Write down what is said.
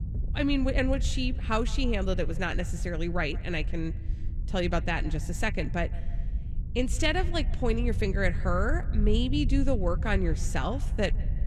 I mean, w- and what she, how she handled it was not necessarily right. And I can tell you about that in just a second. But instead of like pointing your finger at her, maybe do the work on yourself that